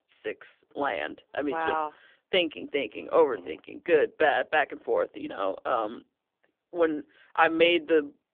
six land. I mean, wow. just thinking, thinking, overthinking, mm-hmm. good, bad, back and forth, you know. Um, when I made the